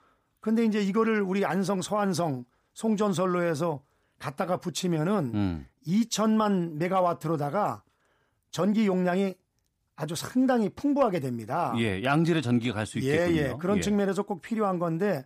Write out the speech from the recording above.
근데 이제 이거를 우리 안성, 서안성 송전설로에서 갖다가 붙이면은 음. 2000만 메가와트로다가 전기 용량이 아주 상당히 풍부하게 됩니다. 예, 양질의 전기가 갈수있겠요 예, 예. 그런 측면에서 꼭 필요한 건데